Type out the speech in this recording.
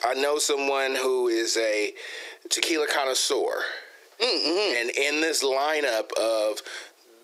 I know someone who is a tequila connoisseur. Mm-hmm. And in this lineup of